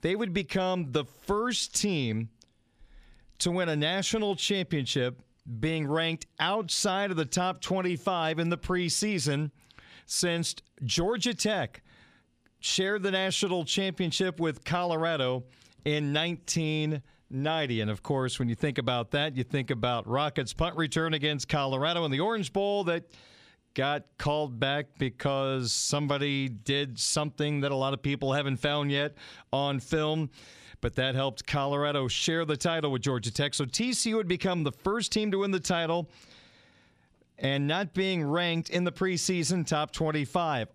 they would become the first team to win a national championship being ranked outside of the top 25 in the preseason since Georgia Tech shared the national championship with Colorado in 1990 and of course when you think about that you think about Rockets punt return against Colorado in the Orange Bowl that got called back because somebody did something that a lot of people haven't found yet on film but that helped Colorado share the title with Georgia Tech so TCU would become the first team to win the title and not being ranked in the preseason top 25